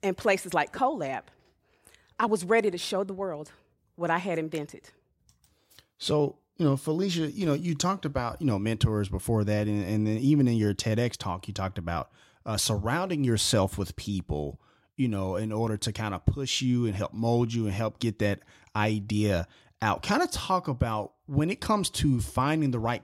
and places like colab i was ready to show the world what i had invented. so you know felicia you know you talked about you know mentors before that and and then even in your tedx talk you talked about uh, surrounding yourself with people you know in order to kind of push you and help mold you and help get that idea out kind of talk about when it comes to finding the right